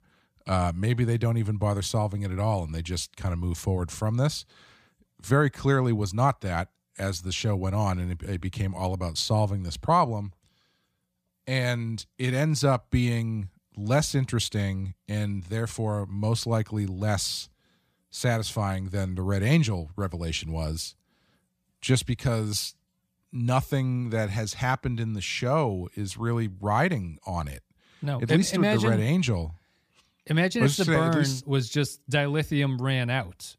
uh, maybe they don't even bother solving it at all and they just kind of move forward from this very clearly was not that as the show went on and it, it became all about solving this problem and it ends up being less interesting and therefore most likely less satisfying than the red angel revelation was just because Nothing that has happened in the show is really riding on it. No, at imagine, least with the Red Angel. Imagine if, if say, the burn least, was just dilithium ran out.